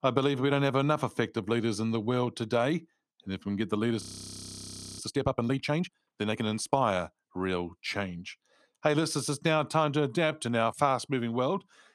I believe we don't have enough effective leaders in the world today. And if we can get the leaders to step up and lead change, then they can inspire real change. Hey, listeners, it's now time to adapt in our fast moving world.